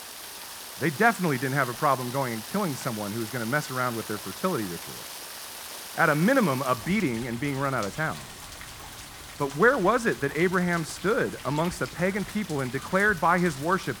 They definitely didn't have a problem going and killing someone who was going to mess around with their fertility rituals. At a minimum, a beating and being run out of town. But where was it that Abraham stood amongst the pagan people and declared by his worship